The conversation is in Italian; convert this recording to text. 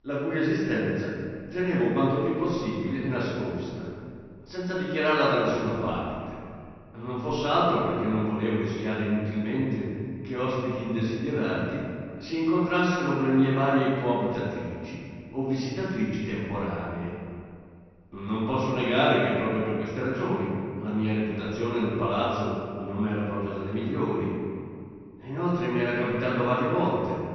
la cui esistenza tenevo quanto più possibile nascosta, senza dichiararla da nessuna parte. Non fosse altro perché non volevo rischiare inutilmente che ospiti indesiderati si incontrassero con le mie varie coabitatrici o visitatrici temporanee. Non posso negare che proprio per queste ragioni la mia reputazione nel palazzo non era proprio delle migliori. Inoltre mi era capitato varie volte,